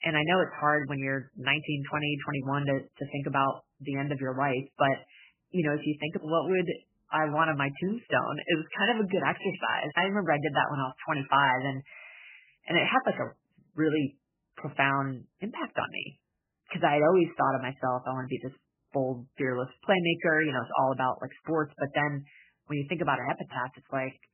and i know it's hard when you're 19 20 21 to, to think about the end of your life but you know if you think what would I wanted my tombstone is kind of a good exercise. I remember I did that when I was 25, and and it had like a really profound impact on me because I had always thought of myself. I want to be this bold, fearless playmaker. You know, it's all about like sports. But then when you think about an epitaph, it's like